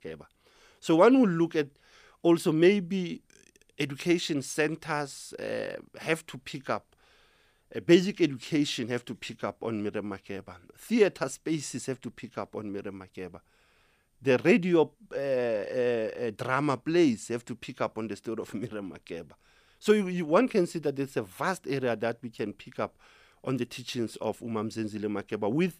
So one will look at also maybe education centers uh, have to pick up, uh, basic education have to pick up on Miram theatre spaces have to pick up on Miram the radio uh, uh, uh, drama plays have to pick up on the story of Mira Makeba. So you, you one can see that it's a vast area that we can pick up on the teachings of Umam Zenzile Makeba with